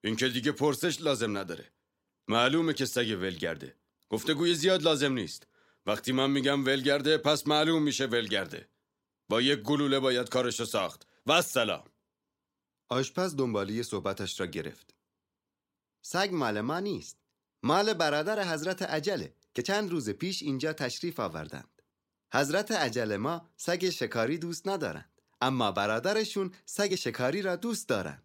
اینکه دیگه پرسش لازم نداره معلومه که سگ ولگرده گفتگوی زیاد لازم نیست وقتی من میگم ولگرده پس معلوم میشه ولگرده با یک گلوله باید کارشو ساخت و سلام آشپز دنبالی صحبتش را گرفت سگ مال ما نیست مال برادر حضرت عجله که چند روز پیش اینجا تشریف آوردند حضرت اجله ما سگ شکاری دوست ندارند اما برادرشون سگ شکاری را دوست